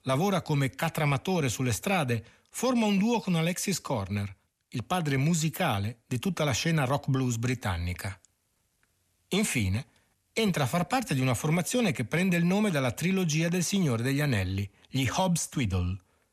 lavora come catramatore sulle strade, forma un duo con Alexis Corner, il padre musicale di tutta la scena rock blues britannica. Infine, entra a far parte di una formazione che prende il nome dalla trilogia del Signore degli Anelli, gli Hobbs Tweedle.